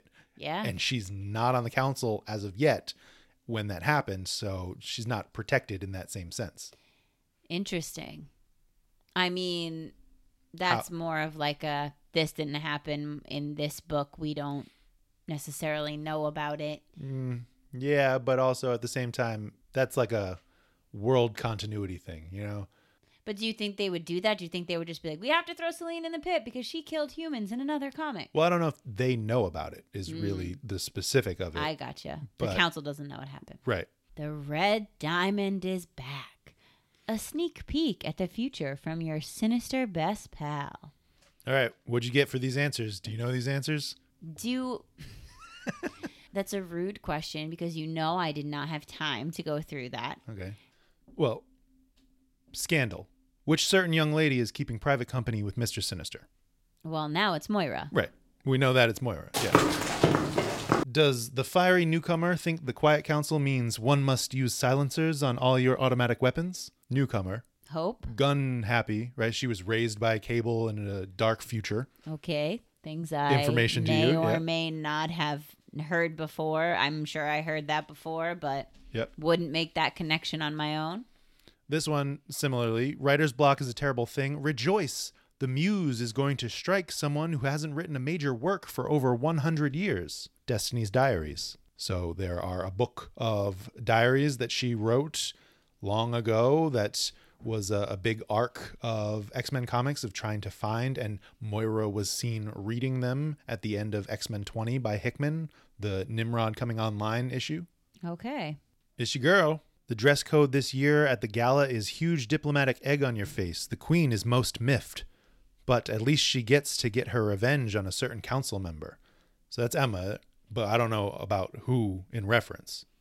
Yeah, and she's not on the council as of yet. When that happened, so she's not protected in that same sense. Interesting. I mean, that's How? more of like a this didn't happen in this book. We don't necessarily know about it. Mm. Yeah, but also at the same time, that's like a world continuity thing, you know? But do you think they would do that? Do you think they would just be like, we have to throw Selene in the pit because she killed humans in another comic? Well, I don't know if they know about it, is mm. really the specific of it. I gotcha. But the council doesn't know what happened. Right. The red diamond is back. A sneak peek at the future from your sinister best pal. All right. What'd you get for these answers? Do you know these answers? Do. That's a rude question because you know I did not have time to go through that. Okay. Well, scandal. Which certain young lady is keeping private company with Mister Sinister? Well, now it's Moira. Right. We know that it's Moira. Yeah. Does the fiery newcomer think the quiet council means one must use silencers on all your automatic weapons? Newcomer. Hope. Gun happy, right? She was raised by a cable in a dark future. Okay. Things I information to may you, or yeah? may not have. Heard before. I'm sure I heard that before, but yep. wouldn't make that connection on my own. This one, similarly, writer's block is a terrible thing. Rejoice, the muse is going to strike someone who hasn't written a major work for over 100 years. Destiny's Diaries. So there are a book of diaries that she wrote long ago that. Was a, a big arc of X Men comics of trying to find, and Moira was seen reading them at the end of X Men 20 by Hickman, the Nimrod coming online issue. Okay. It's your girl. The dress code this year at the gala is huge diplomatic egg on your face. The queen is most miffed, but at least she gets to get her revenge on a certain council member. So that's Emma, but I don't know about who in reference.